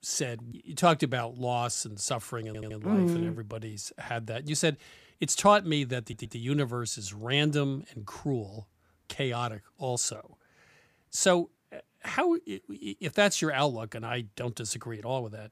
said, you talked about loss and suffering in life, mm. and everybody's had that. You said, it's taught me that the universe is random and cruel, chaotic also. So, how, if that's your outlook, and I don't disagree at all with that,